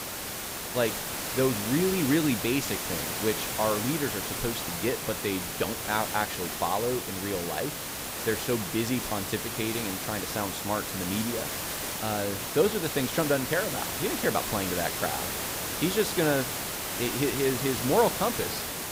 like those really, really basic things, which our leaders are supposed to get, but they don't a- actually follow in real life they're so busy pontificating and trying to sound smart to the media uh, those are the things trump doesn't care about he didn't care about playing to that crowd he's just gonna his, his moral compass